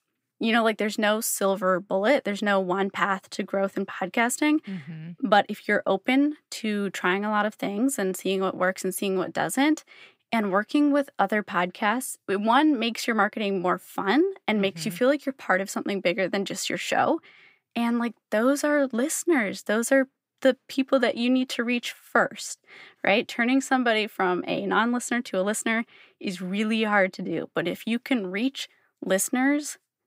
You know, like there's no silver bullet, there's no one path to growth in podcasting. Mm-hmm. But if you're open to trying a lot of things and seeing what works and seeing what doesn't, and working with other podcasts, one makes your marketing more fun and mm-hmm. makes you feel like you're part of something bigger than just your show. And like those are listeners, those are the people that you need to reach first, right? Turning somebody from a non listener to a listener is really hard to do. But if you can reach listeners,